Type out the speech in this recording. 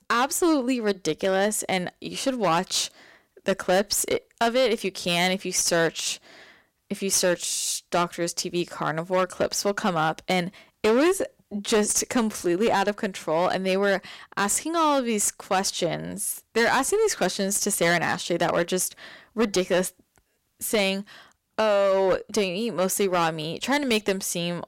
absolutely ridiculous. And you should watch the clips of it if you can, if you search. If you search "Doctor's TV Carnivore" clips will come up, and it was just completely out of control. And they were asking all of these questions. They're asking these questions to Sarah and Ashley that were just ridiculous. Saying, "Oh, don't you eat mostly raw meat?" Trying to make them seem